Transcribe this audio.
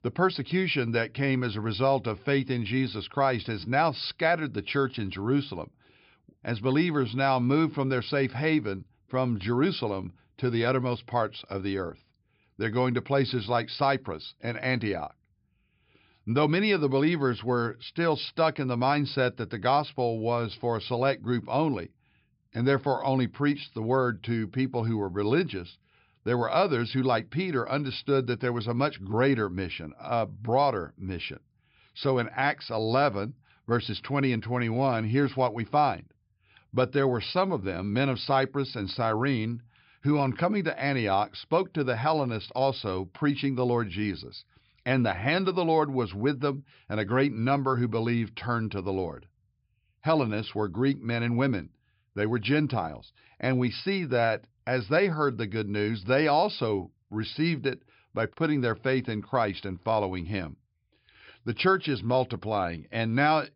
The persecution that came as a result of faith in Jesus Christ has now scattered the church in Jerusalem as believers now move from their safe haven from Jerusalem to the uttermost parts of the earth. They're going to places like Cyprus and Antioch. And though many of the believers were still stuck in the mindset that the gospel was for a select group only, and therefore, only preached the word to people who were religious. There were others who, like Peter, understood that there was a much greater mission, a broader mission. So, in Acts 11, verses 20 and 21, here's what we find But there were some of them, men of Cyprus and Cyrene, who, on coming to Antioch, spoke to the Hellenists also, preaching the Lord Jesus. And the hand of the Lord was with them, and a great number who believed turned to the Lord. Hellenists were Greek men and women. They were Gentiles, and we see that as they heard the good news, they also received it by putting their faith in Christ and following him. The church is multiplying and now